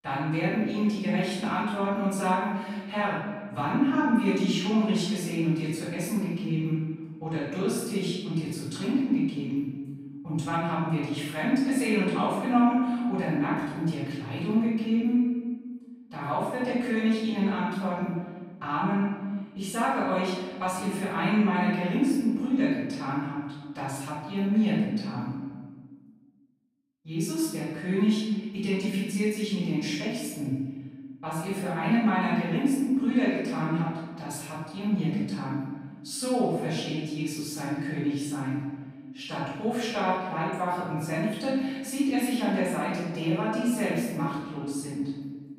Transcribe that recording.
Dann werden ihm die Gerechten antworten und sagen, Herr, wann haben wir dich hungrig gesehen und dir zu essen gegeben? oder durstig und dir zu trinken gegeben? Und wann haben wir dich fremd gesehen und aufgenommen oder nackt und dir Kleidung gegeben? Darauf wird der König ihnen antworten, Amen, ich sage euch, was ihr für einen meiner geringsten Brüder getan habt, das habt ihr mir getan. Jesus der König identifiziert sich mit den Schwächsten. Was ihr für einen meiner geringsten Brüder getan habt, das habt ihr mir getan. So versteht Jesus sein Königsein. Statt Hofstaat, Leibwache und Sänfte sieht er sich an der Seite derer, die selbst machtlos sind.